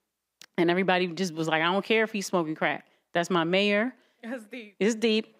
and everybody just was like, "I don't care if he's smoking crack. That's my mayor." It's deep. It's deep.